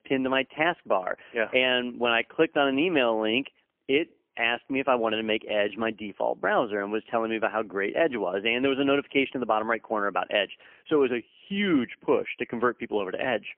pinned to my taskbar. Yeah. And when I clicked on an email link, it. Asked me if I wanted to make Edge my default browser and was telling me about how great Edge was. And there was a notification in the bottom right corner about Edge. So it was a huge push to convert people over to Edge.